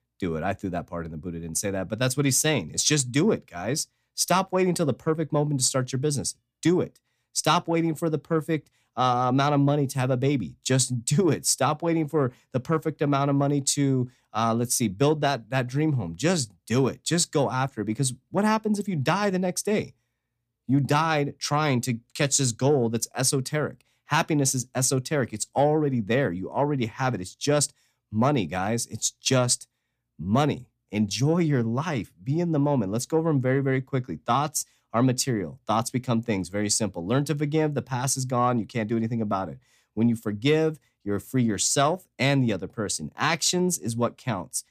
do it. I threw that part in the Buddha, didn't say that, but that's what he's saying. It's just do it, guys. Stop waiting till the perfect moment to start your business. Do it. Stop waiting for the perfect uh, amount of money to have a baby. Just do it. Stop waiting for the perfect amount of money to, uh, let's see, build that, that dream home. Just do it. Just go after it. Because what happens if you die the next day? You died trying to catch this goal that's esoteric. Happiness is esoteric. It's already there. You already have it. It's just money, guys. It's just money. Enjoy your life. Be in the moment. Let's go over them very, very quickly. Thoughts are material, thoughts become things. Very simple. Learn to forgive. The past is gone. You can't do anything about it. When you forgive, you're free yourself and the other person. Actions is what counts.